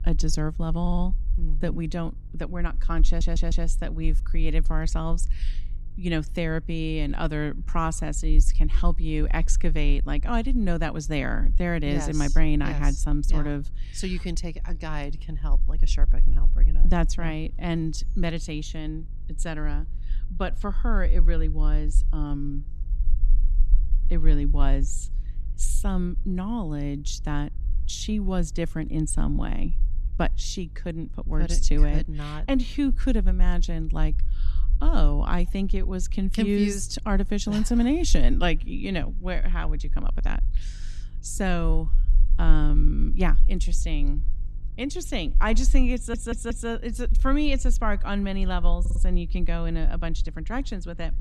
a deserve level mm-hmm. that we don't that we're not conscious that we've created for ourselves you know therapy and other processes can help you excavate like oh i didn't know that was there there it is yes. in my brain yes. i had some yeah. sort of so you can take a guide can help like a sharp can help bring it up that's right yeah. and meditation etc but for her it really was um it really was some knowledge that she was different in some way but she couldn't put words it to it not. and who could have imagined like oh i think it was confused, confused. artificial insemination like you know where how would you come up with that so um yeah interesting interesting i just think it's a it's a, for me it's a spark on many levels and you can go in a, a bunch of different directions with it